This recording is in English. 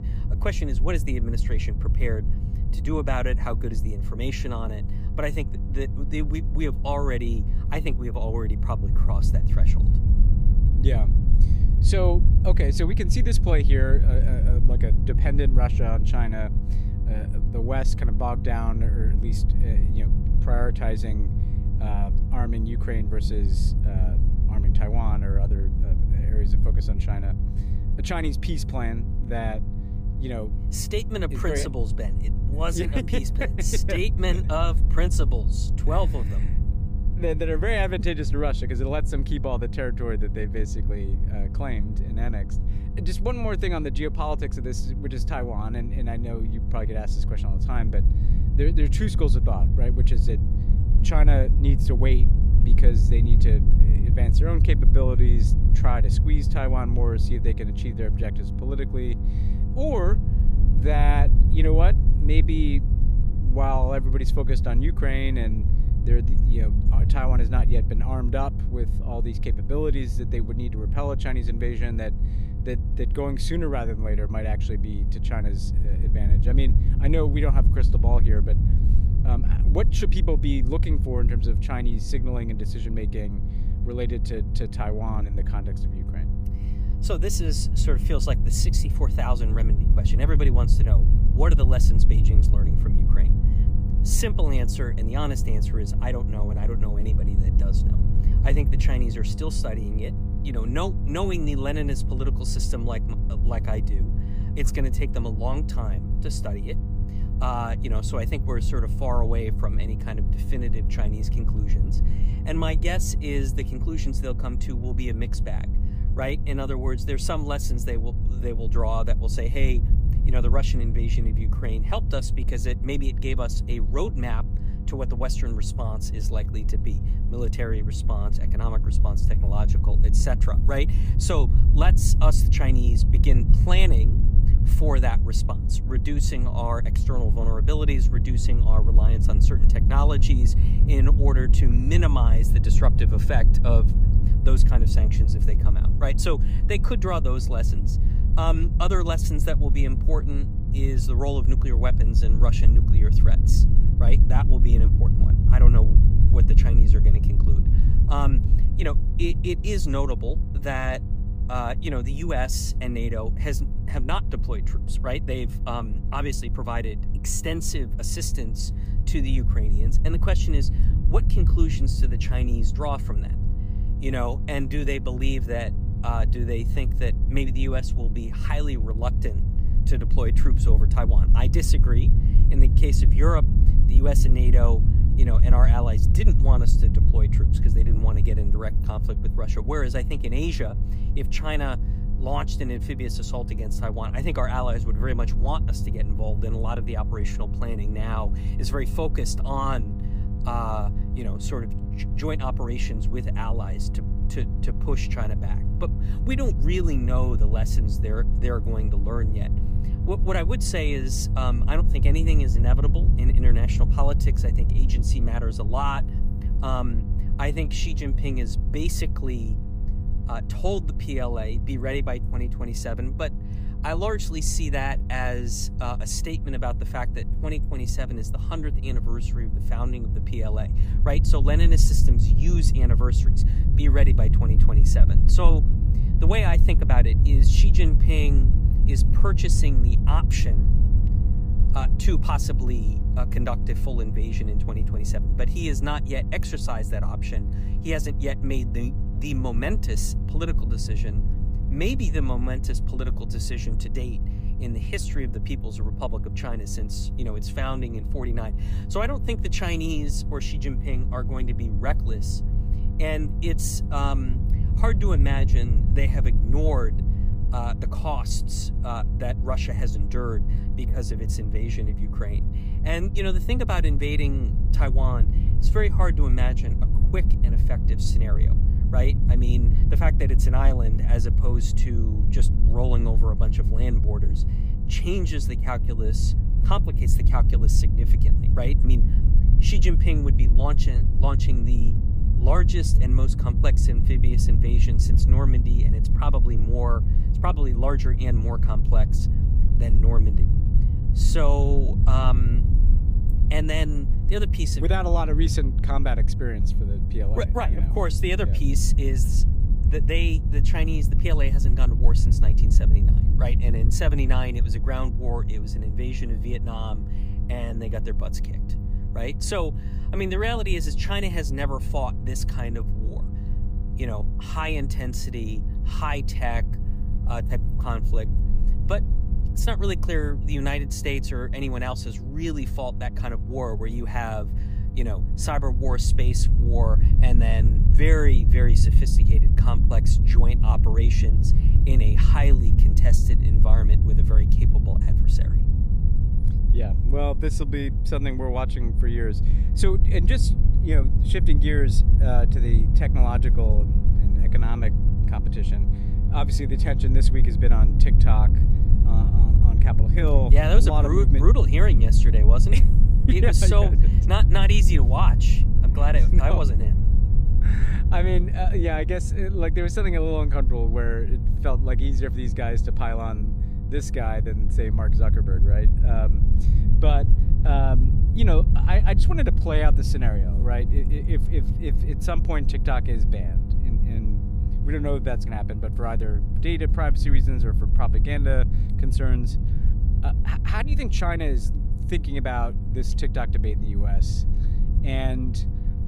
A question is, what is the administration prepared to do about it? How good is the information on it? But I think that we have already—I think we have already probably crossed that threshold. Yeah. So okay, so we can see this play here, uh, uh, like a dependent Russia on China, uh, the West kind of bogged down, or at least uh, you know prioritizing uh, arming Ukraine versus uh, arming Taiwan or other uh, areas of focus on China. A Chinese peace plan that you know statement of principles, there, Ben. It wasn't a peace plan. Statement of principles, twelve of them. That are very advantageous to Russia because it lets them keep all the territory that they basically uh, claimed and annexed. Just one more thing on the geopolitics of this, which is Taiwan, and and I know you probably get asked this question all the time, but there there are two schools of thought, right? Which is that China needs to wait because they need to advance their own capabilities, try to squeeze Taiwan more, see if they can achieve their objectives politically, or that you know what, maybe while everybody's focused on Ukraine and they're, you know Taiwan has not yet been armed up with all these capabilities that they would need to repel a chinese invasion that that that going sooner rather than later might actually be to china's advantage. I mean, I know we don't have a crystal ball here, but um, what should people be looking for in terms of Chinese signaling and decision making related to to Taiwan in the context of ukraine so this is sort of feels like the sixty four thousand remedy question. Everybody wants to know what are the lessons Beijing's learning from Ukraine? Simple answer and the honest answer is I don't know and I don't know anybody that does know. I think the Chinese are still studying it. You know, know knowing the Leninist political system like like I do, it's going to take them a long time to study it. Uh, you know, so I think we're sort of far away from any kind of definitive Chinese conclusions. And my guess is the conclusions they'll come to will be a mixed bag, right? In other words, there's some lessons they will they will draw that will say, hey you know the russian invasion of ukraine helped us because it maybe it gave us a roadmap to what the western response is likely to be military response economic response technological etc right so let's us the chinese begin planning for that response reducing our external vulnerabilities reducing our reliance on certain technologies in order to minimize the disruptive effect of those kind of sanctions, if they come out right, so they could draw those lessons. Um, other lessons that will be important is the role of nuclear weapons and Russian nuclear threats, right? That will be an important one. I don't know what the Chinese are going to conclude. Um, you know, it, it is notable that uh, you know the U.S. and NATO has have not deployed troops, right? They've um, obviously provided extensive assistance to the Ukrainians, and the question is, what conclusions do the Chinese draw from that? You know, and do they believe that, uh, do they think that maybe the US will be highly reluctant to deploy troops over Taiwan? I disagree. In the case of Europe, the US and NATO, you know, and our allies didn't want us to deploy troops because they didn't want to get in direct conflict with Russia. Whereas I think in Asia, if China launched an amphibious assault against Taiwan, I think our allies would very much want us to get involved in a lot of the operational planning now is very focused on uh you know, sort of j- joint operations with allies to to to push China back, but we don't really know the lessons they're they're going to learn yet. What what I would say is, um, I don't think anything is inevitable in international politics. I think agency matters a lot. Um, I think Xi Jinping has basically uh, told the PLA be ready by 2027, but. I largely see that as uh, a statement about the fact that 2027 is the hundredth anniversary of the founding of the PLA. Right, so Leninist systems use anniversaries. Be ready by 2027. So, the way I think about it is Xi Jinping is purchasing the option uh, to possibly uh, conduct a full invasion in 2027, but he has not yet exercised that option. He hasn't yet made the the momentous political decision. Maybe the momentous political decision to date in the history of the People's Republic of China since you know, its founding in '49. So I don't think the Chinese or Xi Jinping are going to be reckless, and it's um, hard to imagine they have ignored uh, the costs uh, that Russia has endured because of its invasion of Ukraine. And you know the thing about invading Taiwan, it's very hard to imagine a quick and effective scenario. Right I mean the fact that it's an island as opposed to just rolling over a bunch of land borders changes the calculus complicates the calculus significantly right I mean Xi Jinping would be launching launching the largest and most complex amphibious invasion since Normandy, and it's probably more it's probably larger and more complex than normandy so um. And then the other piece of, without a lot of recent combat experience for the PLA, right? You know? Of course, the other yeah. piece is that they, the Chinese, the PLA hasn't gone to war since 1979, right? And in 79, it was a ground war; it was an invasion of Vietnam, and they got their butts kicked, right? So, I mean, the reality is is China has never fought this kind of war, you know, high intensity, high tech uh, type of conflict. It's not really clear the United States or anyone else has really fought that kind of war where you have, you know, cyber war, space war, and then very, very sophisticated, complex joint operations in a highly contested environment with a very capable adversary. Yeah. Well, this will be something we're watching for years. So and just, you know, shifting gears uh to the technological and, and economic competition, obviously the tension this week has been on TikTok. Uh, on, on Capitol Hill. Yeah, that was a, lot a brutal, of brutal hearing yesterday, wasn't it? It yeah, was so yeah, it, it, not not easy to watch. I'm glad I, no. I wasn't him. I mean, uh, yeah, I guess it, like there was something a little uncomfortable where it felt like easier for these guys to pile on this guy than say Mark Zuckerberg, right? Um, but um, you know, I, I just wanted to play out the scenario, right? If if if at some point TikTok is banned in in we don't know if that's going to happen, but for either data privacy reasons or for propaganda concerns, uh, how do you think China is thinking about this TikTok debate in the U.S. and